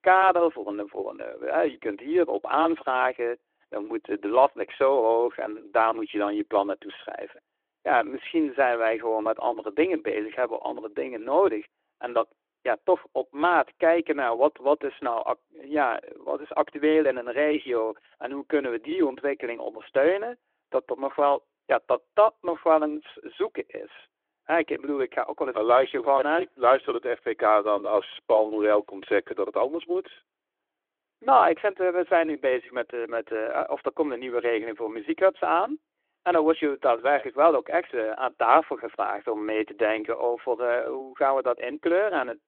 kader, voor een, voor een uh, je kunt hierop aanvragen, dan moet de, de lat weg zo hoog en daar moet je dan je plannen toeschrijven. Ja, misschien zijn wij gewoon met andere dingen bezig, hebben we andere dingen nodig en dat ja, toch op maat kijken naar wat, wat is nou, ja, wat is actueel in een regio en hoe kunnen we die ontwikkeling ondersteunen, dat nog wel, ja, dat, dat nog wel eens zoeken is. Ja, ik bedoel, ik ga ook wel eens... Luister, een luister het FPK dan als Paul Morel komt zeggen dat het anders moet? Nou, ik vind, we zijn nu bezig met, met of er komt een nieuwe regeling voor muziekhubs aan. En dan wordt je daadwerkelijk wel ook echt uh, aan tafel gevraagd om mee te denken over uh, hoe gaan we dat inkleuren. En het